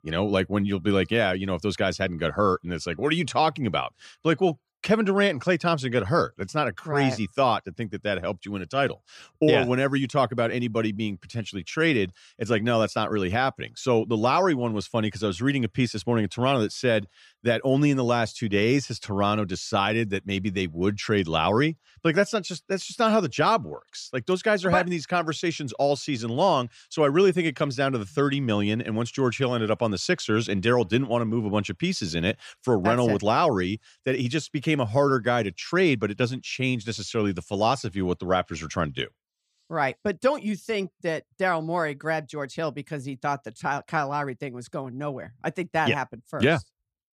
You know, like when you'll be like, yeah, you know, if those guys hadn't got hurt, and it's like, what are you talking about? Like, well, Kevin Durant and Clay Thompson got hurt. That's not a crazy right. thought to think that that helped you win a title. Or yeah. whenever you talk about anybody being potentially traded, it's like, no, that's not really happening. So the Lowry one was funny because I was reading a piece this morning in Toronto that said, that only in the last two days has Toronto decided that maybe they would trade Lowry. But like that's not just that's just not how the job works. Like those guys are but, having these conversations all season long. So I really think it comes down to the thirty million. And once George Hill ended up on the Sixers, and Daryl didn't want to move a bunch of pieces in it for a rental it. with Lowry, that he just became a harder guy to trade. But it doesn't change necessarily the philosophy of what the Raptors are trying to do. Right. But don't you think that Daryl Morey grabbed George Hill because he thought the Kyle Lowry thing was going nowhere? I think that yeah. happened first. Yeah.